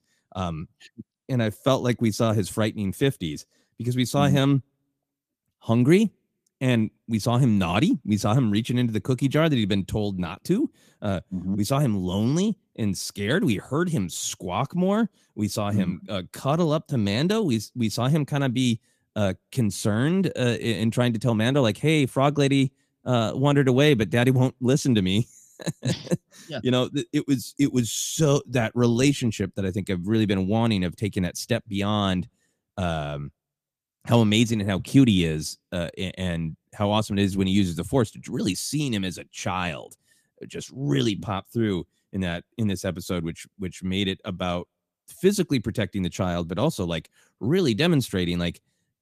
Um, and I felt like we saw his frightening 50s because we saw mm. him hungry and we saw him naughty we saw him reaching into the cookie jar that he'd been told not to uh, mm-hmm. we saw him lonely and scared we heard him squawk more we saw mm-hmm. him uh, cuddle up to mando we we saw him kind of be uh, concerned uh, in, in trying to tell mando like hey frog lady uh, wandered away but daddy won't listen to me you know th- it was it was so that relationship that i think i've really been wanting of taking that step beyond um, how amazing and how cute he is uh, and how awesome it is when he uses the force to really seeing him as a child just really popped through in that in this episode which which made it about physically protecting the child but also like really demonstrating like